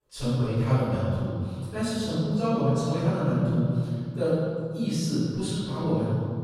成为他的门徒，但是神呼召我们成为他的门徒的意思，不是把我们。